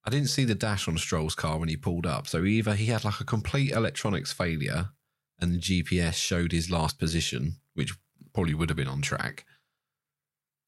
i didn't see the dash on stroll's car when he pulled up so either he had like a complete electronics failure and the gps showed his last position which probably would have been on track